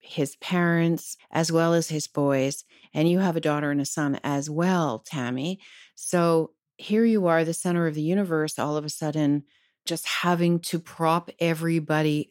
his parents as well as his boys. And you have a daughter and a son as well, Tammy. So here you are, the center of the universe, all of a sudden just having to prop everybody